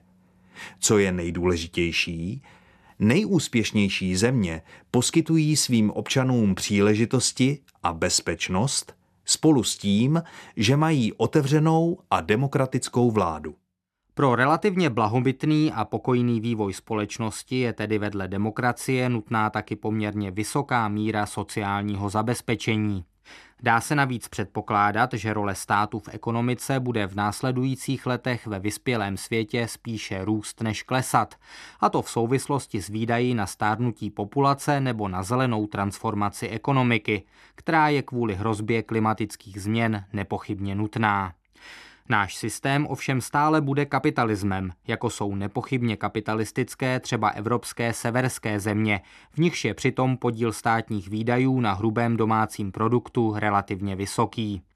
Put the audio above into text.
Co je nejdůležitější, nejúspěšnější země poskytují svým občanům příležitosti a bezpečnost spolu s tím, že mají otevřenou a demokratickou vládu. Pro relativně blahobytný a pokojný vývoj společnosti je tedy vedle demokracie nutná taky poměrně vysoká míra sociálního zabezpečení. Dá se navíc předpokládat, že role státu v ekonomice bude v následujících letech ve vyspělém světě spíše růst než klesat, a to v souvislosti s výdají na stárnutí populace nebo na zelenou transformaci ekonomiky, která je kvůli hrozbě klimatických změn nepochybně nutná. Náš systém ovšem stále bude kapitalismem, jako jsou nepochybně kapitalistické třeba evropské severské země, v nichž je přitom podíl státních výdajů na hrubém domácím produktu relativně vysoký.